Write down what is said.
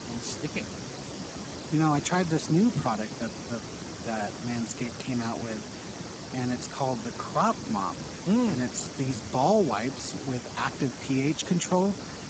and sticking you know i tried this new product that that that manscaped came out with and it's called the Crop Mop. Mm. And it's these ball wipes with active pH control.